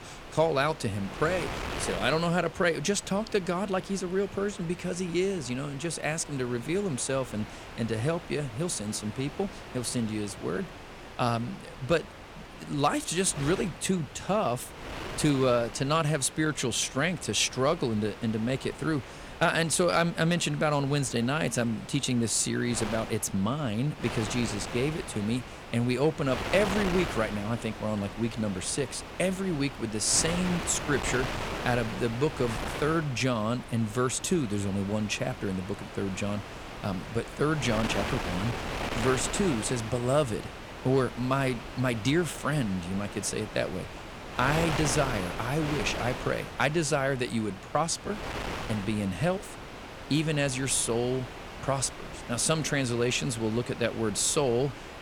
call out to Him. Pray. You say well, I don't know how to pray. Just talk to God like He's a real person because He is, you know. And just ask Him to reveal Himself and and to help you. He'll send some people. He'll send you His word. Um, but life's just really too tough. To, uh, to not have spiritual strength to struggle and to, and to make it through uh, and so I'm, I mentioned about on Wednesday nights I'm teaching this series about it's mine because Jesus gave it to me and we open up every week right now I think we're on like week number six every week with the same scripture out of the book of third John and verse two there's only one chapter in the book of third John um, but third John chapter one verse two says beloved or my my dear friend you might could say it that way. I desire, I wish, I pray. I desire that you would prosper and be in health, even as your soul prospers. Now, some translations will look at that word "soul"